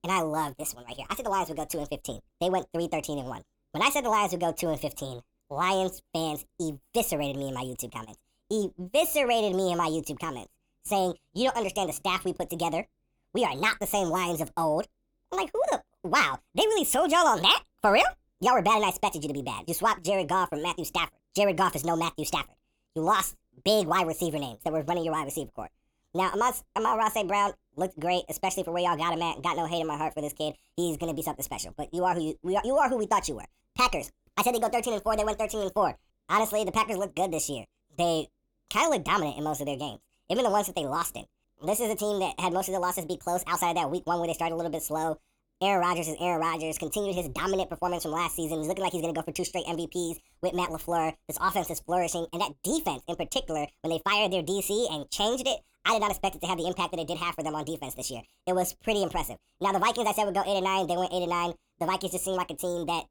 and I love this one right here. I said the Lions would go 2 and 15. They went 3 13 and 1. When I said the Lions would go 2 and 15, Lions fans eviscerated me in my YouTube comments. He viscerated me in my YouTube comments saying, You don't understand the staff we put together. We are not the same lines of old. I'm like, Who the? Wow. They really sold y'all on that? For real? Y'all were bad and I expected you to be bad. You swapped Jared Goff for Matthew Stafford. Jared Goff is no Matthew Stafford. You lost big wide receiver names that were running your wide receiver court. Now, Amos, Amos Rase Brown. Looked great, especially for where y'all got him at. Got no hate in my heart for this kid. He's gonna be something special. But you are who you we are you are who we thought you were. Packers. I said they go 13 and 4. They went 13 and 4. Honestly, the Packers looked good this year. They kind of look dominant in most of their games. Even the ones that they lost in. This is a team that had most of the losses be close outside of that week one where they started a little bit slow. Aaron Rodgers is Aaron Rodgers, continued his dominant performance from last season. He's looking like he's going to go for two straight MVPs with Matt LaFleur. This offense is flourishing. And that defense, in particular, when they fired their DC and changed it, I did not expect it to have the impact that it did have for them on defense this year. It was pretty impressive. Now, the Vikings, I said, would go 8-9. They went 8-9. The Vikings just seemed like a team that